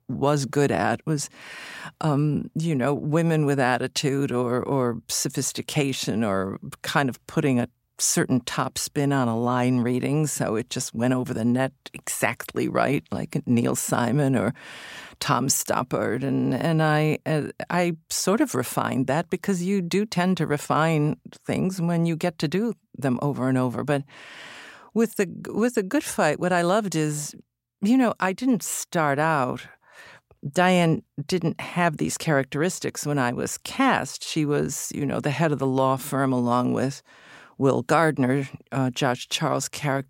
was good at was um, you know women with attitude or or sophistication or kind of putting a certain top spin on a line reading, so it just went over the net exactly right, like Neil Simon or Tom Stoppard. And, and I I sort of refined that because you do tend to refine things when you get to do them over and over. But with the with the good fight, what I loved is, you know, I didn't start out. Diane didn't have these characteristics when I was cast. She was, you know, the head of the law firm along with, will gardner uh, josh charles